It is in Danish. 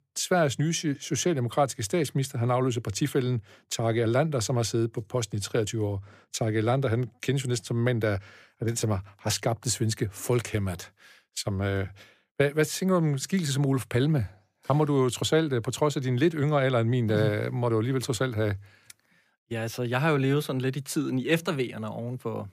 Sveriges nye socialdemokratiske statsminister. Han afløser partifælden Tage Lander, som har siddet på posten i 23 år. Tage Lander, han kendes jo næsten som mand, der er, er den, som er, har skabt det svenske folkhemmet. Øh, hvad, hvad, tænker du om skikkelse som Olof Palme? så må du jo trods alt, på trods af din lidt yngre alder end min, må du alligevel trods alt have... Ja, så altså, jeg har jo levet sådan lidt i tiden i efterværende oven på